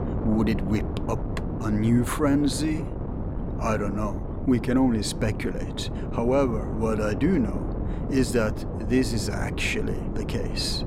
would it whip up a new frenzy? I don't know, we can only speculate. However, what I do know is that this is actually the case.